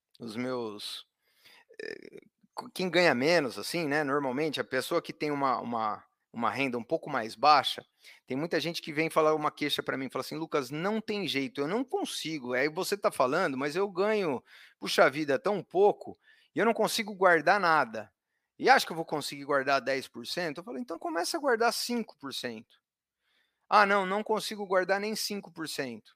os meus é, quem ganha menos, assim, né? Normalmente, a pessoa que tem uma, uma, uma renda um pouco mais baixa, tem muita gente que vem falar uma queixa para mim: fala assim, Lucas, não tem jeito, eu não consigo. Aí é, você está falando, mas eu ganho, puxa vida, tão pouco, e eu não consigo guardar nada. E acho que eu vou conseguir guardar 10%? Eu falo, então começa a guardar 5%. Ah, não, não consigo guardar nem